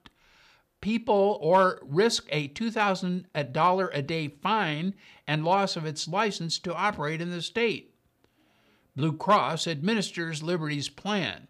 People or risk a $2,000 a day fine and loss of its license to operate in the state. Blue Cross administers Liberty's plan.